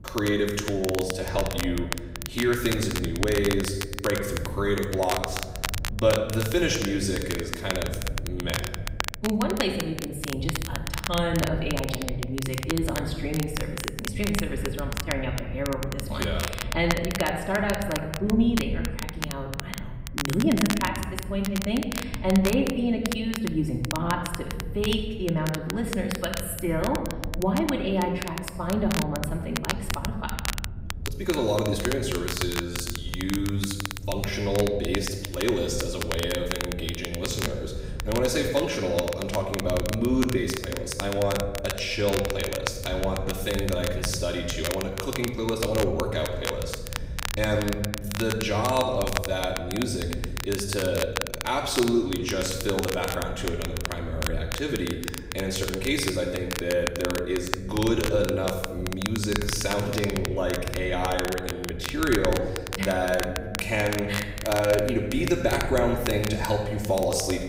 creative tools to help you hear things in new ways, break through creative blocks, but the finished music is kind of meh. One place that we've been seeing just a ton of AI generated music is on streaming services. I mean, streaming services are almost tearing out their hair over this one. Yeah. And you've got startups like Boomi. They are cracking out, I don't know, millions of tracks at this point, I think. And they've been accused of using bots to fake the amount of listeners. But still, why would AI tracks find a home on something like Spotify? That's because a lot of these streaming services use. Functional based playlist as a way of engaging listeners. And when I say functional, I'm talking about mood based playlists. I want a chill playlist. I want the thing that I can study to. I want a cooking playlist. I want a workout playlist. And the job of that music is to absolutely just fill the background to another primary activity. And in certain cases, I think that there is good enough music sounding like AI written material that can uh, you, know, be the background thing to help you fall asleep